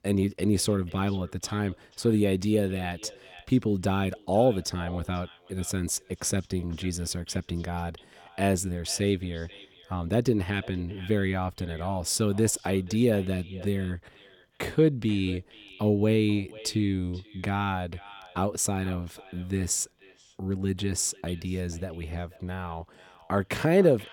any any sort of Bible at the time. So the idea that people died all the time without in a sense, accepting Jesus or accepting God as their savior, um, that didn't happen very often at all. So this idea that there could be, a way to god outside of this religious ideas that we have now are kind of